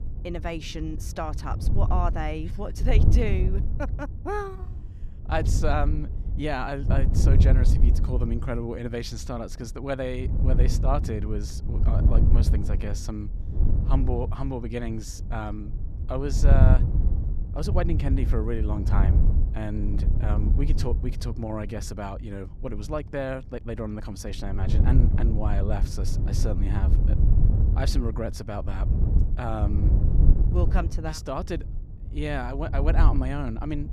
innovation startups what are they what do they do it's um yeah i it's so generous of you to call them incredible innovation startups because where they where they started was uh, like most things i guess some humble humble beginnings um i was uh I was at Whiting Kennedy for a really long time, and um, we could talk. We could talk more, I guess, about you know what it was like there. Like, later on in the conversation, I imagine, and, and why I left. So I, I certainly have. Uh, I have some regrets about that. Um, we'll come to that. Started, yeah. I went, I went. out on my own. I mean,